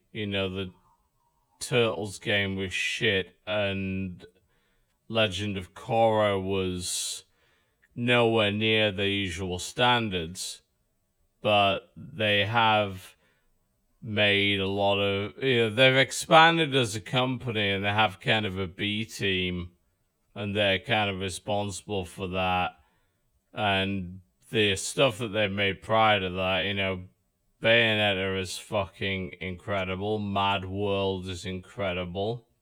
You know, the Turtles game was shit, and Legend of Korra was nowhere near their usual standards. But they have. Made a lot of, you know, they've expanded as a company and they have kind of a B team and they're kind of responsible for that. And the stuff that they made prior to that, you know, Bayonetta is fucking incredible. Mad World is incredible.